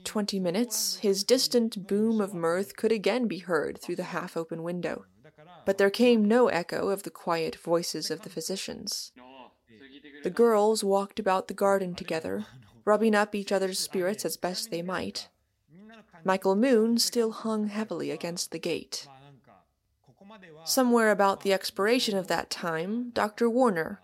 twenty minutes, his distant boom of mirth could again be heard through the half open window. But there came no echo of the quiet voices of the physicians. The girls walked about the garden together, rubbing up each other's spirits as best they might. Michael Moon still hung heavily against the gate. Somewhere about the expiration of that time, Dr. Warner